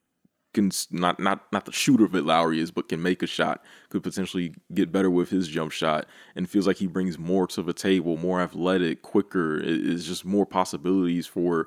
Can not not not the shooter of it Lowry is, but can make a shot. Could potentially get better with his jump shot, and feels like he brings more to the table. More athletic, quicker It's just more possibilities for